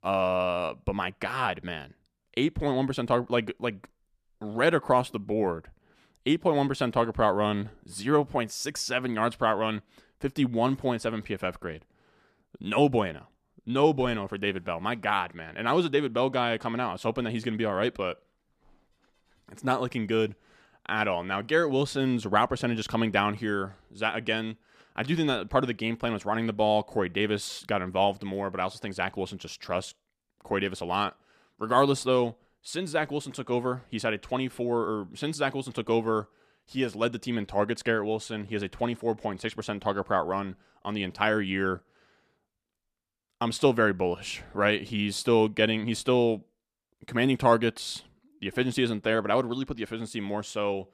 Uh But my god, man, eight point one percent target, like like red across the board. Eight point one percent target, route per run zero point six seven yards per run, fifty one point seven PFF grade. No bueno, no bueno for David Bell. My God, man! And I was a David Bell guy coming out. I was hoping that he's going to be all right, but it's not looking good at all. Now Garrett Wilson's route percentage is coming down here. Is that, again, I do think that part of the game plan was running the ball. Corey Davis got involved more, but I also think Zach Wilson just trusts Corey Davis a lot. Regardless, though, since Zach Wilson took over, he's had a 24. Or since Zach Wilson took over, he has led the team in targets. Garrett Wilson, he has a 24.6% target prout run on the entire year. I'm still very bullish, right? He's still getting he's still commanding targets. The efficiency isn't there, but I would really put the efficiency more so